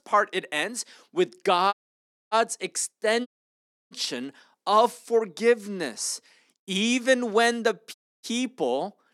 part it ends with God's extension of forgiveness, even when the people